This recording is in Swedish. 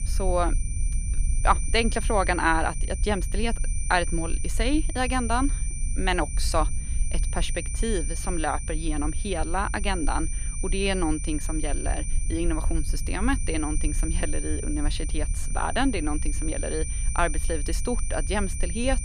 Så ja, den enkla frågan är att, att jämställdhet är ett mål i sig i agendan men också ett perspektiv som löper genom hela agendan. Och det är någonting som gäller i innovationssystemet, det är någonting som gäller i universitetsvärlden, det är någonting som gäller i arbetslivet i stort. Att